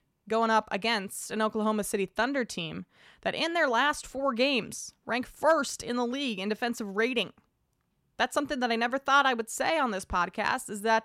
going up against an Oklahoma City Thunder team that in their last four games ranked first in the league in defensive rating. That's something that I never thought I would say on this podcast is